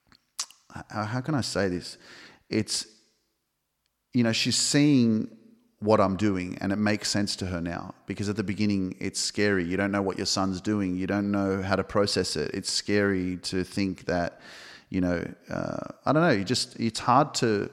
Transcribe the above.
how, how can I say this? It's you know, she's seeing what I'm doing and it makes sense to her now because at the beginning it's scary. You don't know what your son's doing, you don't know how to process it. It's scary to think that, you know, uh, I don't know, you just it's hard to